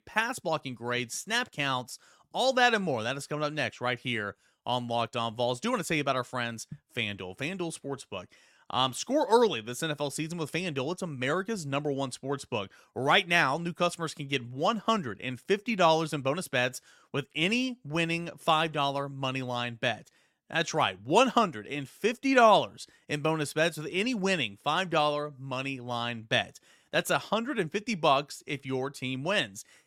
pass-blocking grade, snap counts, all that and more. That is coming up next right here. On lockdown Falls, Do want to say about our friends FanDuel. FanDuel Sportsbook. Um, score early this NFL season with FanDuel. It's America's number one sports book. Right now, new customers can get $150 in bonus bets with any winning $5 money line bet. That's right. $150 in bonus bets with any winning $5 money line bet. That's $150 if your team wins.